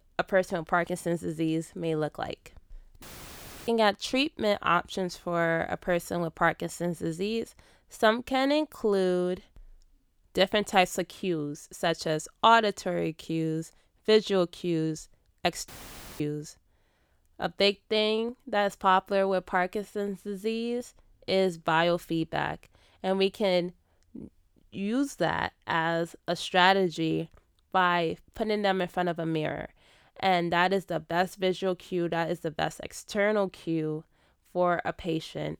a person with Parkinson's disease may look like. looking at treatment options for a person with Parkinson's disease, some can include different types of cues, such as auditory cues, visual cues, external cues. A big thing that's popular with Parkinson's disease is biofeedback, and we can use that as a strategy by putting them in front of a mirror. And that is the best visual cue, that is the best external cue for a patient